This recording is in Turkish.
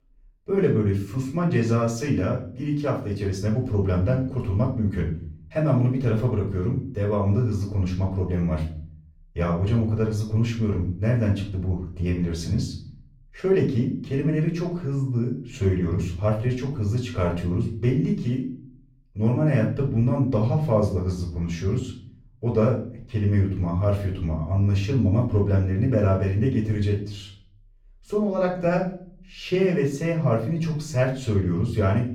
Böyle böyle susma cezasıyla bir iki hafta içerisinde bu problemden kurtulmak mümkün. Hemen bunu bir tarafa bırakıyorum. Devamında hızlı konuşma problem var. Ya hocam o kadar hızlı konuşmuyorum. Nereden çıktı bu? Diyebilirsiniz. Şöyle ki kelimeleri çok hızlı söylüyoruz, harfleri çok hızlı çıkartıyoruz. Belli ki normal hayatta bundan daha fazla hızlı konuşuyoruz. O da kelime yutma, harf yutma, anlaşılmama problemlerini beraberinde getirecektir. Son olarak da ş ve s harfini çok sert söylüyoruz. Yani